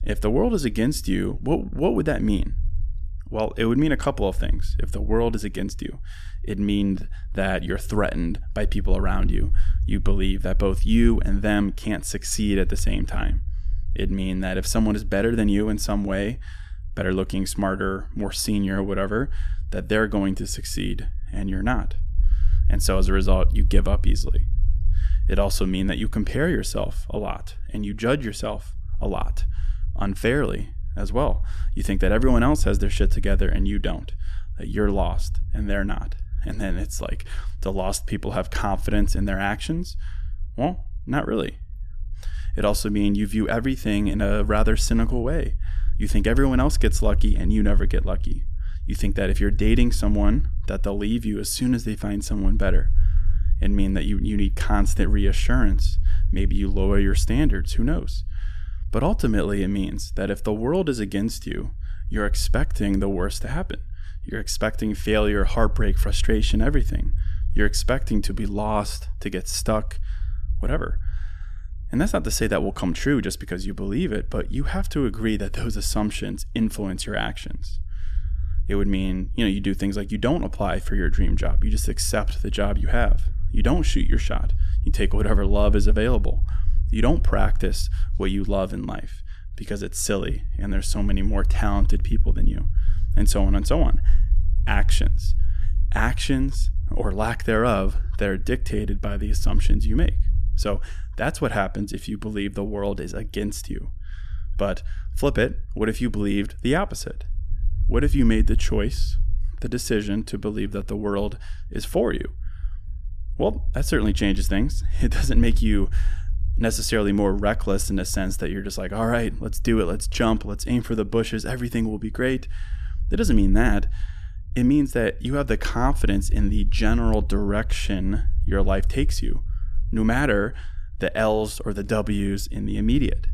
If the world is against you, what, what would that mean? Well, it would mean a couple of things. If the world is against you, it means that you're threatened by people around you. You believe that both you and them can't succeed at the same time. It means that if someone is better than you in some way better looking, smarter, more senior, whatever that they're going to succeed and you're not. And so as a result, you give up easily. It also means that you compare yourself a lot and you judge yourself a lot unfairly as well you think that everyone else has their shit together and you don't that you're lost and they're not and then it's like the lost people have confidence in their actions well not really it also means you view everything in a rather cynical way you think everyone else gets lucky and you never get lucky you think that if you're dating someone that they'll leave you as soon as they find someone better it mean that you, you need constant reassurance maybe you lower your standards who knows but ultimately it means that if the world is against you, you're expecting the worst to happen. You're expecting failure, heartbreak, frustration, everything. You're expecting to be lost, to get stuck, whatever. And that's not to say that will come true just because you believe it, but you have to agree that those assumptions influence your actions. It would mean, you know, you do things like you don't apply for your dream job. You just accept the job you have. You don't shoot your shot. You take whatever love is available. You don't practice what you love in life because it's silly and there's so many more talented people than you, and so on and so on. Actions. Actions or lack thereof that are dictated by the assumptions you make. So that's what happens if you believe the world is against you. But flip it, what if you believed the opposite? What if you made the choice, the decision to believe that the world is for you? Well, that certainly changes things. It doesn't make you. Necessarily more reckless in the sense that you're just like, all right, let's do it. Let's jump. Let's aim for the bushes. Everything will be great. It doesn't mean that. It means that you have the confidence in the general direction your life takes you, no matter the L's or the W's in the immediate.